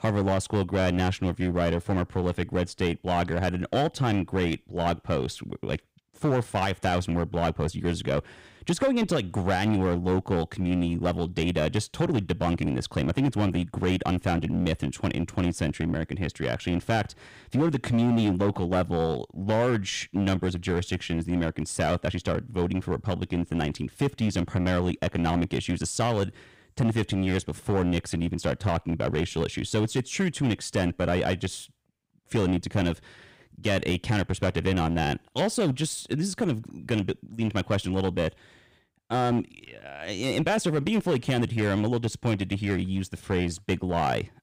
Harvard Law School grad, National Review writer, former prolific Red State blogger, had an all time great blog post, like four 000 or 5,000 word blog post years ago. Just going into like granular local community level data, just totally debunking this claim. I think it's one of the great unfounded myths in, in 20th century American history, actually. In fact, if you go to the community and local level, large numbers of jurisdictions in the American South actually started voting for Republicans in the 1950s on primarily economic issues. A solid 10 to 15 years before nixon even started talking about racial issues so it's, it's true to an extent but I, I just feel a need to kind of get a counter perspective in on that also just this is kind of going to lean to my question a little bit um, ambassador if i'm being fully candid here i'm a little disappointed to hear you use the phrase big lie